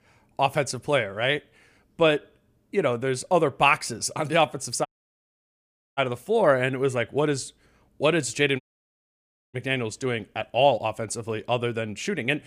offensive player, right? But, you know, there's other boxes on the offensive side of the floor. And it was like, what is. What is Jaden McDaniels doing at all offensively other than shooting?